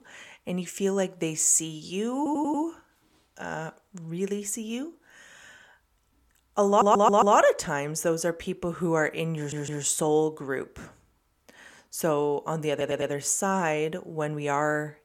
and you feel like they see you, uh, really see you. A lot of times, those are people who are in your soul group. So on the other side, when we are